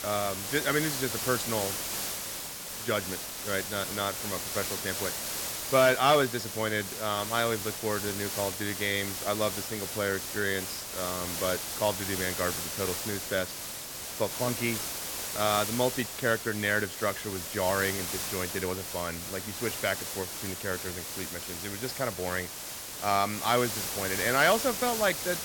Um, ju- I mean, this is just a personal judgment, right? Not not from a professional standpoint. But I was disappointed. um I always look forward to new Call of Duty games. I love the single player experience, um, but Call of Duty Vanguard was a total snooze fest. Felt clunky. Uh, the multi character narrative structure was jarring and disjointed. It wasn't fun. Like you switched back and forth between the characters and complete missions. It was just kind of boring um i was disappointed and i also felt like the